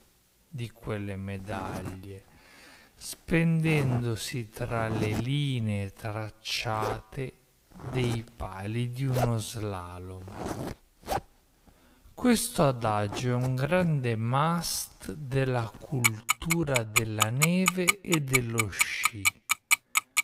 di quelle medaglie, spendendosi tra le linee tracciate dei pali di uno slalom. Questo adagio è un grande must della cultura della neve e dello sci,